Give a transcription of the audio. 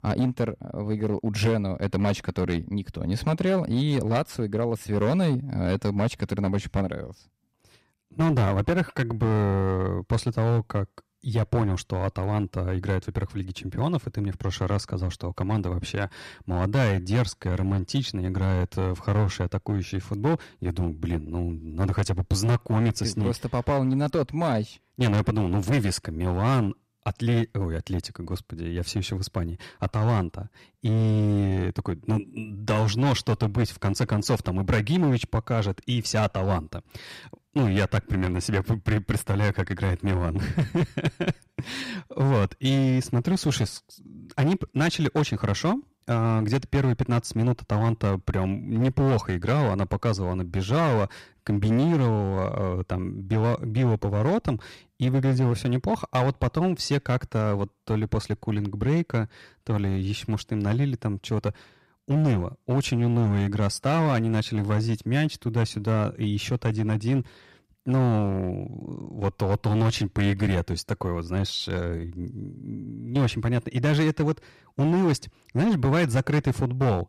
А Интер выиграл у Джену. Это матч, который никто не смотрел. И Лацо играла с Вероной. Это матч, который нам очень понравился. Ну да, во-первых, как бы после того, как я понял, что Аталанта играет, во-первых, в Лиге чемпионов, и ты мне в прошлый раз сказал, что команда вообще молодая, дерзкая, романтичная, играет в хороший атакующий футбол. Я думаю, блин, ну надо хотя бы познакомиться ты с ней. Ты просто попал не на тот матч. Не, ну я подумал, ну вывеска, Милан. Атле... Ой, атлетика, господи, я все еще в Испании. Аталанта. И такой, ну, должно что-то быть, в конце концов, там, Ибрагимович покажет и вся Аталанта. Ну, я так примерно себе представляю, как играет Милан. Вот, и смотрю, слушай, они начали очень хорошо. Где-то первые 15 минут Аталанта прям неплохо играла. Она показывала, она бежала, комбинировала, там, била поворотом. И выглядело все неплохо, а вот потом все как-то вот то ли после кулинг-брейка, то ли еще может им налили там что-то, уныло, очень унылая игра стала. Они начали возить мяч туда-сюда и счет один-один. Ну, вот, вот он очень по игре, то есть такой вот, знаешь, не очень понятно. И даже эта вот унылость, знаешь, бывает закрытый футбол,